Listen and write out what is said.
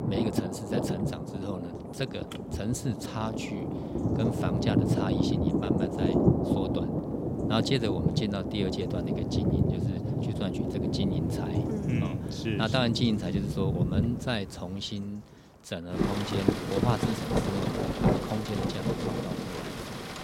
每一个城市在成长之后呢，这个城市差距跟房价的差异性也慢慢在缩短。然后接着我们进到第二阶段的一个经营，就是去赚取这个经营财。嗯，哦、是。那当然，经营财就是说，是我们在重新整合空间、活化资产之后呢，把空间的价值创造出来